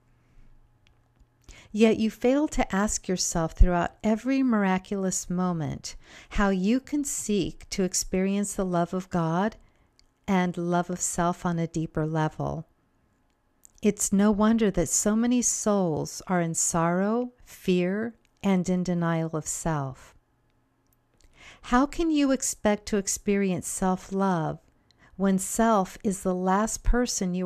Yet you fail to ask yourself throughout every miraculous moment how you can seek to experience the love of God and love of self on a deeper level. It's no wonder that so many souls are in sorrow, fear, and in denial of self. How can you expect to experience self love when self is the last person